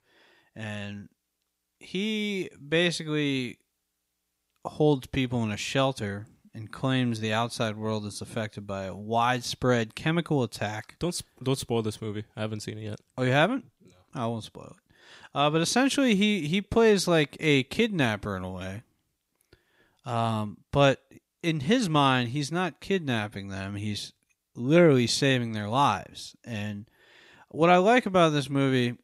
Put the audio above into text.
and he basically holds people in a shelter. And claims the outside world is affected by a widespread chemical attack. Don't don't spoil this movie. I haven't seen it yet. Oh, you haven't? No. I won't spoil it. Uh, but essentially, he he plays like a kidnapper in a way. Um, but in his mind, he's not kidnapping them. He's literally saving their lives. And what I like about this movie